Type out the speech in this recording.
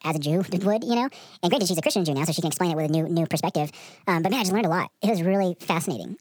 as a Jew would, you know. And granted, she's a Christian Jew now, so she can explain it with a new new perspective. Um, but man, I just learned a lot. It was really fascinating.